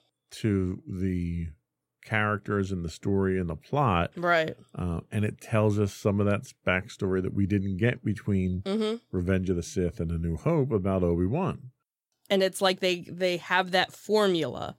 to the characters and the story and the plot, right? Uh, and it tells us some of that backstory that we didn't get between mm-hmm. Revenge of the Sith and A New Hope about Obi Wan. And it's like they they have that formula.